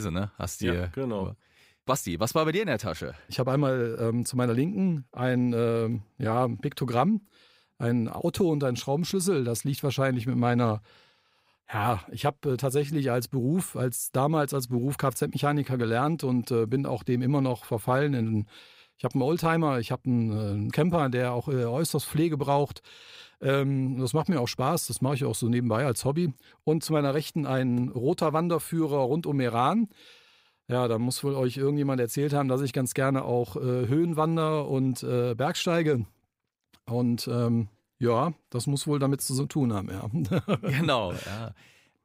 ne? Hast du ja? Ja, genau. Basti, was war bei dir in der Tasche? Ich habe einmal ähm, zu meiner Linken ein äh, ja, Piktogramm, ein Auto und einen Schraubenschlüssel. Das liegt wahrscheinlich mit meiner ja, ich habe äh, tatsächlich als Beruf, als damals als Beruf Kfz-Mechaniker gelernt und äh, bin auch dem immer noch verfallen. In, ich habe einen Oldtimer, ich habe einen, äh, einen Camper, der auch äh, äußerst Pflege braucht. Ähm, das macht mir auch Spaß, das mache ich auch so nebenbei als Hobby. Und zu meiner Rechten ein Roter Wanderführer rund um Iran. Ja, da muss wohl euch irgendjemand erzählt haben, dass ich ganz gerne auch äh, Höhenwander und äh, Bergsteige und ähm, ja, das muss wohl damit zu so tun haben, ja. Genau, ja.